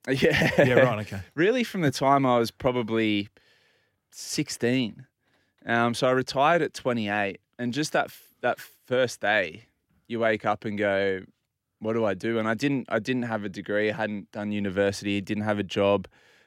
yeah right okay really from the time i was probably 16 um, so i retired at 28 and just that f- that first day you wake up and go what do I do? And I didn't. I didn't have a degree. hadn't done university. Didn't have a job.